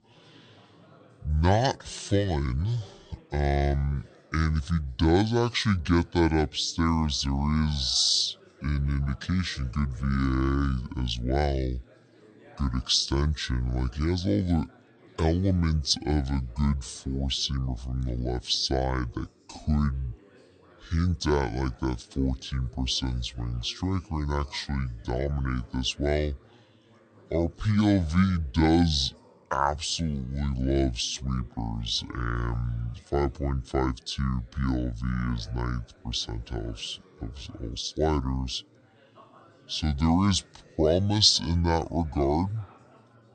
not fun um, and if he does actually get that upstairs there is an indication good va as well good extension like he has all the elements of a good four seamer from the left side that could Hint at like that 14% swing striker and actually dominate this. Well, our PLV does absolutely love sweepers and 5.52 PLV is 90th percentile of, of all sliders. So there is promise in that regard.